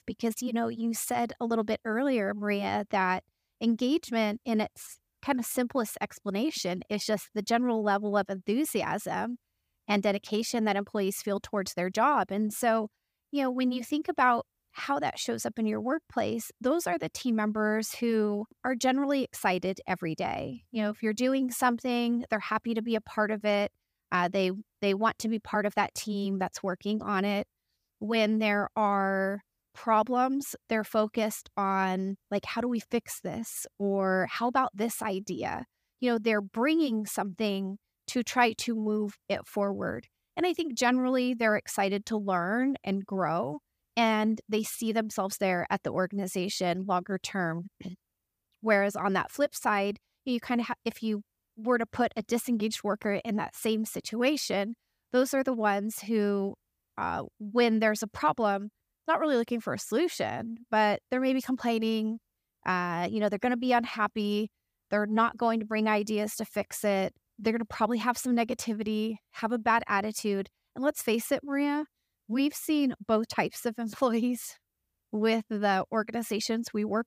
because you know you said a little bit earlier maria that engagement in its kind of simplest explanation is just the general level of enthusiasm and dedication that employees feel towards their job and so you know when you think about how that shows up in your workplace, those are the team members who are generally excited every day. You know, if you're doing something, they're happy to be a part of it. Uh, they, they want to be part of that team that's working on it. When there are problems, they're focused on, like, how do we fix this? Or how about this idea? You know, they're bringing something to try to move it forward. And I think generally they're excited to learn and grow and they see themselves there at the organization longer term whereas on that flip side you kind of ha- if you were to put a disengaged worker in that same situation those are the ones who uh, when there's a problem not really looking for a solution but they're maybe complaining uh, you know they're going to be unhappy they're not going to bring ideas to fix it they're going to probably have some negativity have a bad attitude and let's face it maria we've seen both types of employees with the organizations we